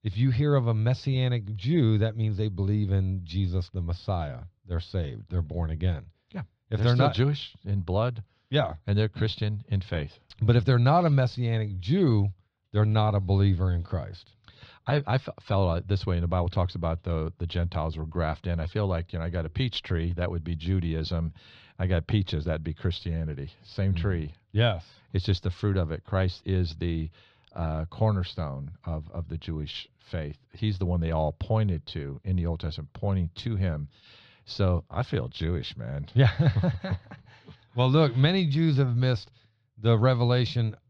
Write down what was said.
if you hear of a messianic Jew, that means they believe in Jesus the Messiah. They're saved. they're born again. Yeah. If they're, they're still not Jewish in blood. Yeah, and they're Christian in faith. But if they're not a Messianic Jew, they're not a believer in Christ. I I felt this way, and the Bible talks about the the Gentiles were grafted in. I feel like you know I got a peach tree that would be Judaism. I got peaches that'd be Christianity. Same mm-hmm. tree. Yes, it's just the fruit of it. Christ is the uh, cornerstone of of the Jewish faith. He's the one they all pointed to in the Old Testament, pointing to him. So I feel Jewish, man. Yeah. Well look, many Jews have missed the revelation